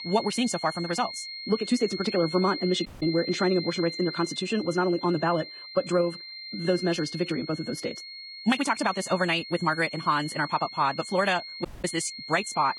what we're seeing so far from the results? Look at two states in particular, Vermont and Michigan, where enshrining abortion rights in their constitution was not only on the ballot, but drove those measures to victory in both of those states. Mike, we talked about this overnight with Margaret and Hans in our pop up pod, but Florida was this bright spot